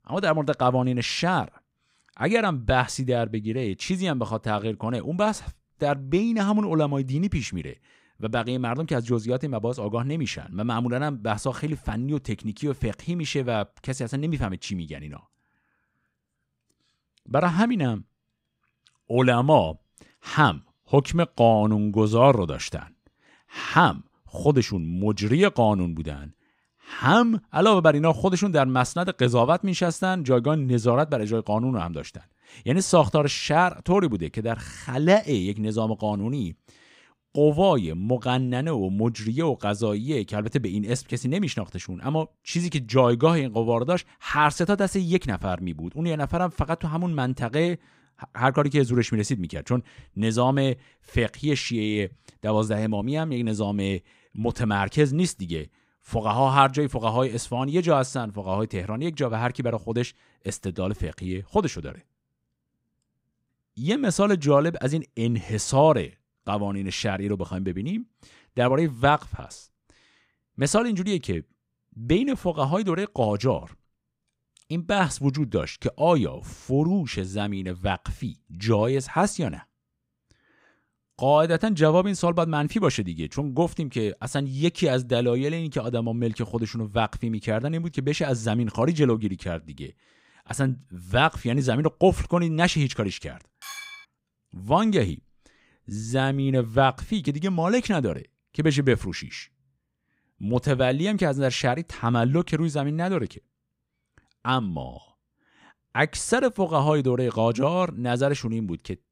اما در مورد قوانین شرع اگرم بحثی در بگیره چیزی هم بخواد تغییر کنه اون بحث در بین همون علمای دینی پیش میره و بقیه مردم که از جزئیات مباحث آگاه نمیشن و معمولا هم بحثا خیلی فنی و تکنیکی و فقهی میشه و کسی اصلا نمیفهمه چی میگن اینا برای همینم علما هم حکم قانونگذار رو داشتن هم خودشون مجری قانون بودن هم علاوه بر اینا خودشون در مسند قضاوت می نشستن جایگاه نظارت بر اجرای قانون رو هم داشتن یعنی ساختار شرع طوری بوده که در خلعه یک نظام قانونی قوای مقننه و مجریه و قضایی که البته به این اسم کسی نمیشناختشون اما چیزی که جایگاه این قوا رو داشت هر ستا دست یک نفر می بود اون یه نفر هم فقط تو همون منطقه هر کاری که زورش می رسید می کرد چون نظام فقهی شیعه 12 امامی هم یک نظام متمرکز نیست دیگه فقه ها هر جای فقه های اصفهان یه جا هستن فقه های تهرانی یک جا و هر کی برای خودش استدلال فقهی خودشو داره یه مثال جالب از این انحصار قوانین شرعی رو بخوایم ببینیم درباره وقف هست مثال اینجوریه که بین فقه های دوره قاجار این بحث وجود داشت که آیا فروش زمین وقفی جایز هست یا نه قاعدتا جواب این سال باید منفی باشه دیگه چون گفتیم که اصلا یکی از دلایل این که آدما ملک خودشون رو وقفی میکردن این بود که بشه از زمین خاری جلوگیری کرد دیگه اصلا وقف یعنی زمین رو قفل کنید نشه هیچ کاریش کرد وانگهی زمین وقفی که دیگه مالک نداره که بشه بفروشیش متولی هم که از نظر شرعی تملک روی زمین نداره که اما اکثر فقه های دوره قاجار نظرشون این بود